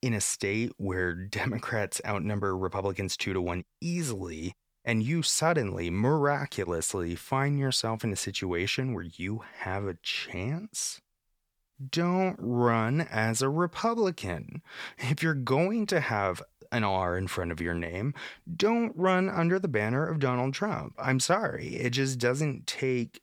In a state where Democrats outnumber Republicans two to one easily, and you suddenly, miraculously, find yourself in a situation where you have a chance? Don't run as a Republican. If you're going to have an R in front of your name, don't run under the banner of Donald Trump. I'm sorry, it just doesn't take